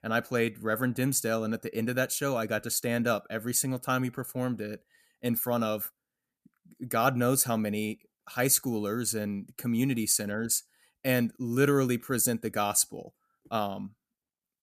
and I played Reverend Dimsdale and at the end of that show I got to stand up every single time he performed it in front of God knows how many high schoolers and community centers and literally present the gospel um,